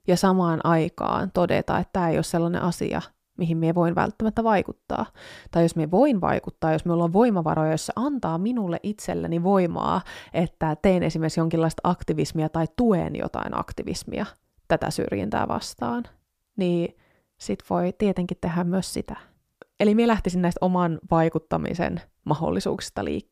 ja samaan aikaan todeta, että tämä ei ole sellainen asia mihin me voin välttämättä vaikuttaa. Tai jos me voin vaikuttaa, jos me ollaan voimavaroja, antaa minulle itselleni voimaa, että teen esimerkiksi jonkinlaista aktivismia tai tuen jotain aktivismia tätä syrjintää vastaan, niin sit voi tietenkin tehdä myös sitä. Eli me lähtisin näistä oman vaikuttamisen mahdollisuuksista